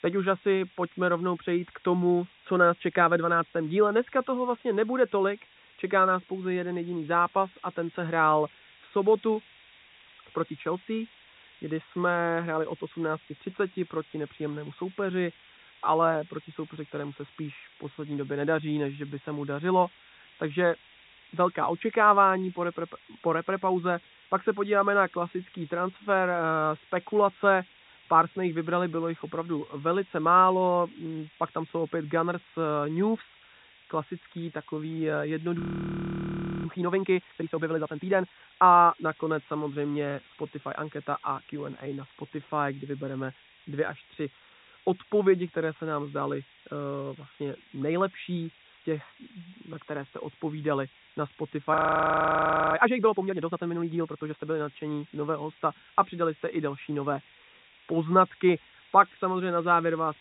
Teď už asi pojďme rovnou přejít k tomu, co nás čeká ve 12. díle. Dneska toho vlastně nebude tolik, čeká nás pouze jeden jediný zápas a ten se hrál v sobotu proti Chelsea, kdy jsme hráli od 18.30 proti nepříjemnému soupeři ale proti soupeře, kterému se spíš v poslední době nedaří, než že by se mu dařilo. Takže velká očekávání po reprepauze. Po repre- Pak se podíváme na klasický transfer, spekulace. Pár jsme jich vybrali, bylo jich opravdu velice málo. Pak tam jsou opět Gunners News, klasický takový jednoduchý novinky, který se objevily za ten týden. A nakonec samozřejmě Spotify anketa a Q&A na Spotify, kdy vybereme dvě až tři odpovědi, které se nám zdali uh, vlastně nejlepší z těch, na které jste odpovídali na Spotify a že jich bylo poměrně dost na ten minulý díl, protože jste byli nadšení z nového hosta a přidali jste i další nové poznatky. Pak samozřejmě na závěr vás